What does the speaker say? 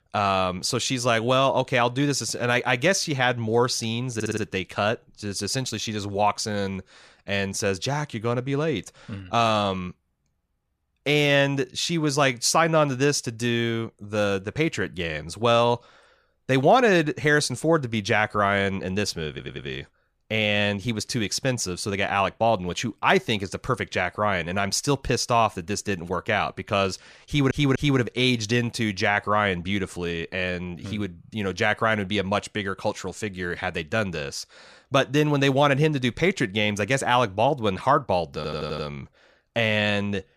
so she's like, "Well, okay, I'll do this." And I, I guess she had more scenes that they cut. Just essentially, she just walks in and says, "Jack, you're going to be late." Mm-hmm. Um, and she was like signed on to this to do the the Patriot Games. Well, they wanted Harrison Ford to be Jack Ryan in this movie and he was too expensive so they got alec baldwin which who i think is the perfect jack ryan and i'm still pissed off that this didn't work out because he would have aged into jack ryan beautifully and he mm-hmm. would you know jack ryan would be a much bigger cultural figure had they done this but then when they wanted him to do patriot games i guess alec baldwin hardballed them and